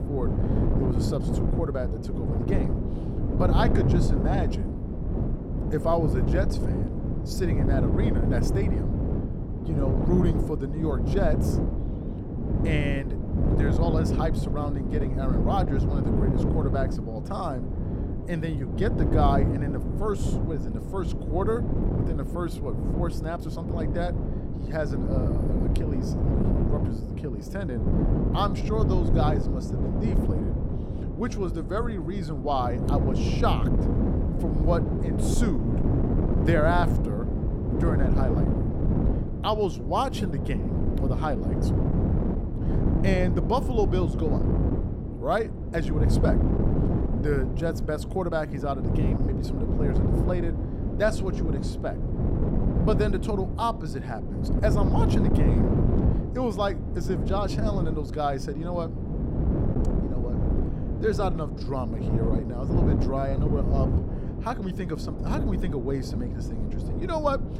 forward, it was a substitute quarterback that took over the game. But I could just imagine if i was a jets fan sitting in that arena in that stadium you know rooting for the new york jets and there's all this hype surrounding getting aaron rodgers one of the greatest quarterbacks of all time and then you get the guy and in the first what is it, in the first quarter within the first what four snaps or something like that he has an uh, achilles you know he, he ruptures his achilles tendon i'm sure those guys must have been deflated which was the very reason why i was shocked from what ensued thereafter during that highlight reel, I was watching the game or the highlights, and the Buffalo Bills go up, right? As you would expect. The Jets' best quarterback, he's out of the game. Maybe some of the players are deflated. That's what you would expect. But then the total opposite happens. As I'm watching the game, it was like as if Josh Allen and those guys said, you know what? You know what? There's not enough drama here right now. It's a little bit dry. I know we're up how can we think of some how can we think of ways to make this thing interesting you know what